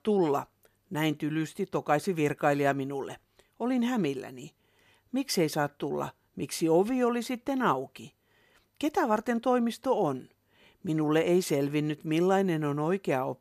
tulla, näin tylysti tokaisi virkailija minulle. Olin hämilläni. Miksi ei saa tulla? Miksi ovi oli sitten auki? Ketä varten toimisto on? Minulle ei selvinnyt, millainen on oikea